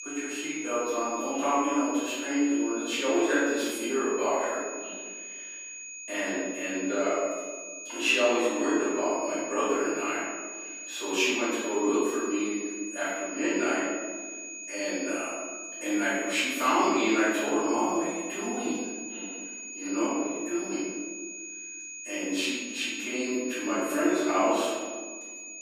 put your seatbelts on, don't mm. talk you know, to strangers. She always had this fear about her. Mm. And and uh, she always worried about my brother and I. So she went to go look for me after midnight. And uh, and I, she found me and I told her, Mom, what are you doing? Mm. You know what are you doing? And she she came to my friend's house,